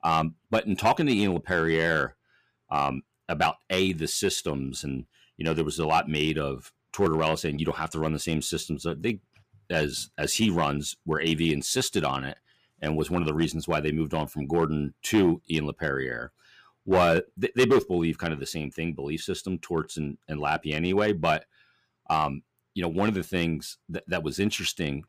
Um, but in talking to Ian LaPerriere, um about a, the systems and, you know, there was a lot made of Tortorella saying you don't have to run the same systems so they, as as he runs, where AV insisted on it and was one of the reasons why they moved on from Gordon to Ian LaPerrière. They, they both believe kind of the same thing, belief system, Torts and, and Lappy anyway. But, um, you know, one of the things that, that was interesting,